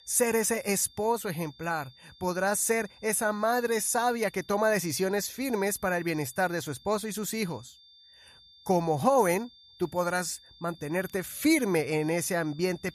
ser ese esposo ejemplar, podrás ser esa madre sabia que toma decisiones firmes para el bienestar de su esposo y sus hijos. Como joven, Tú podrás mantenerte firme en ese ambiente